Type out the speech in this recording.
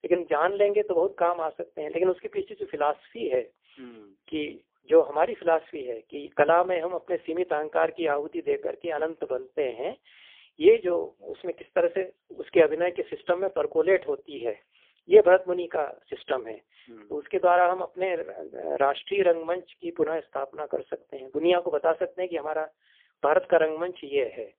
जान लेंगे तो बहुत काम आ सकते हैं लेकिन उसके पीछे जो फिलासफ़ी है कि जो हमारी फ़िलासफ़ी है कि कला में हम अपने सीमित अहंकार की आहुति दे करके अनंत बनते हैं ये जो उसमें किस तरह से उसके अभिनय के सिस्टम में परकोलेट होती है ये भरत मुनि का सिस्टम है तो उसके द्वारा हम अपने राष्ट्रीय रंगमंच की पुनः स्थापना कर सकते हैं दुनिया को बता सकते हैं कि हमारा भारत का रंगमंच है